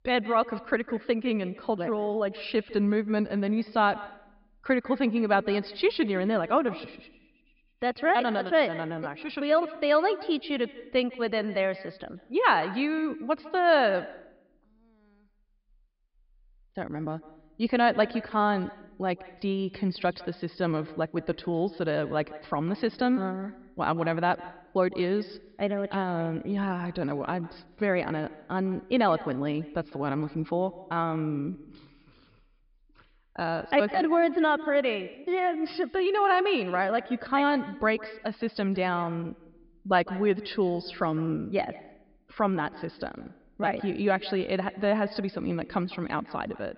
bedrock of critical thinking and cultural yep. like shift and movement." And then you start critical thinking about the institution, you're in. They're like, "Oh, that's no, sh- sh- right, sh- sh- that's right." No, no, no, no. They only teach you to think within their system. Yeah. You. What's the? Uh, don't remember. You can uh, like you can't like deconstruct the system of like with the tools that are like from the system. Mm-hmm. Whatever that quote is i know you um yeah i don't know i'm very un, un- eloquently that's the word i'm looking for um uh, so i said words not pretty yeah but you know what i mean right like you can't breaks a system down like with tools from yes from that system right like you, you actually it ha- there has to be something that comes from outside of